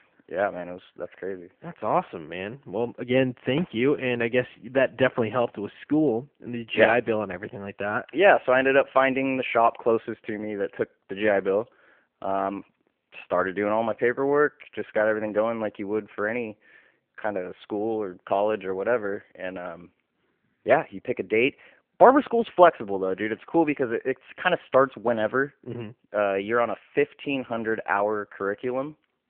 Yeah, man, it was that's crazy. That's awesome, man. Well, again, thank you, and I guess that definitely helped with school and the GI yeah. Bill and everything like that. Yeah, so I ended up finding the shop closest to me that took the GI Bill. Um, started doing all my paperwork, just got everything going like you would for any kind of school or college or whatever. And um, yeah, you pick a date. Barber school's flexible though, dude. It's cool because it it's kind of starts whenever. Mm-hmm. Uh, you're on a fifteen hundred hour curriculum.